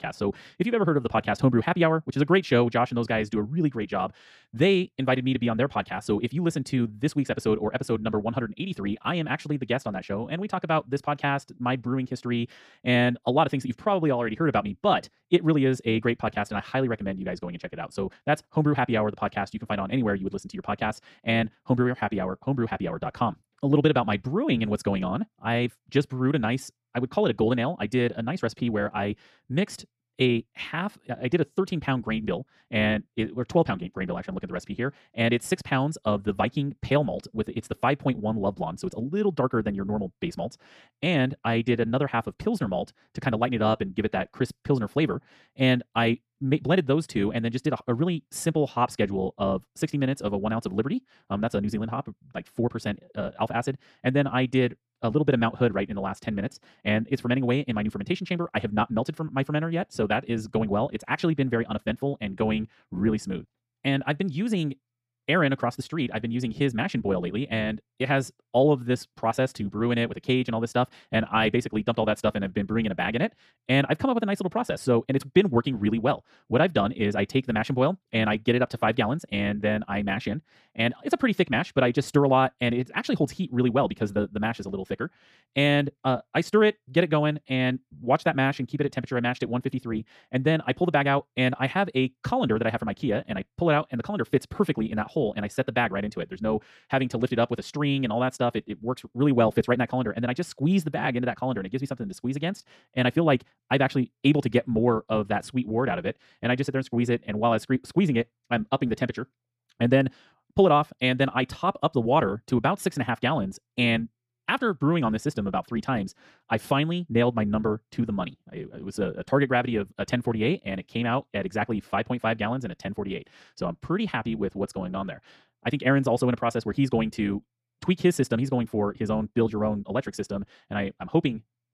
So, if you've ever heard of the podcast Homebrew Happy Hour, which is a great show, Josh and those guys do a really great job. They invited me to be on their podcast. So if you listen to this week's episode or episode number 183, I am actually the guest on that show. And we talk about this podcast, my brewing history, and a lot of things that you've probably already heard about me. But it really is a great podcast. And I highly recommend you guys going and check it out. So that's Homebrew Happy Hour, the podcast you can find on anywhere you would listen to your podcasts. And Homebrewer Happy Hour, homebrewhappyhour.com. A little bit about my brewing and what's going on. I've just brewed a nice, I would call it a golden ale. I did a nice recipe where I mixed a half, I did a 13-pound grain bill and it or 12-pound grain bill. Actually, I'm looking at the recipe here. And it's six pounds of the Viking pale malt with it's the 5.1 Love Blonde, so it's a little darker than your normal base malts. And I did another half of Pilsner malt to kind of lighten it up and give it that crisp Pilsner flavor. And I ma- blended those two and then just did a, a really simple hop schedule of 60 minutes of a one ounce of Liberty. Um, that's a New Zealand hop, like 4% uh, alpha acid. And then I did a little bit of Mount Hood right in the last 10 minutes and it's fermenting away in my new fermentation chamber. I have not melted from my fermenter yet. So that is going well. It's actually been very uneventful and going really smooth. And I've been using Aaron across the street. I've been using his mash and boil lately, and it has all of this process to brew in it with a cage and all this stuff. And I basically dumped all that stuff and I've been brewing in a bag in it. And I've come up with a nice little process. So, and it's been working really well. What I've done is I take the mash and boil, and I get it up to five gallons, and then I mash in. And it's a pretty thick mash, but I just stir a lot, and it actually holds heat really well because the the mash is a little thicker. And uh, I stir it, get it going, and watch that mash and keep it at temperature. I mashed it 153, and then I pull the bag out and i have a colander that i have from ikea and i pull it out and the colander fits perfectly in that hole and i set the bag right into it there's no having to lift it up with a string and all that stuff it it works really well fits right in that colander and then i just squeeze the bag into that colander and it gives me something to squeeze against and i feel like i've actually able to get more of that sweet wort out of it and i just sit there and squeeze it and while i was sque- squeezing it i'm upping the temperature and then Pull it off, and then I top up the water to about six and a half gallons. And after brewing on this system about three times, I finally nailed my number to the money. It was a, a target gravity of a 1048, and it came out at exactly 5.5 gallons and a 1048. So I'm pretty happy with what's going on there. I think Aaron's also in a process where he's going to tweak his system he's going for his own build your own electric system and i i'm hoping